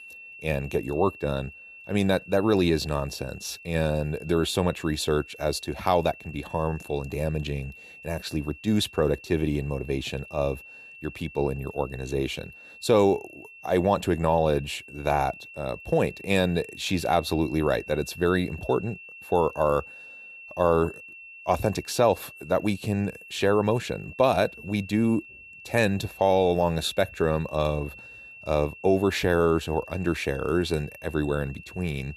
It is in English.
and get your work done. I mean that that really is nonsense, and there is so much research as to how that can be harmful and damaging, and actually reduce productivity and motivation of your people in your organization. So I want to acknowledge that uh, point, and she's absolutely right that it's very important for our our authentic self that we can share emotion, but we do tend to fall along a spectrum of of oversharers or undersharers and everywhere in between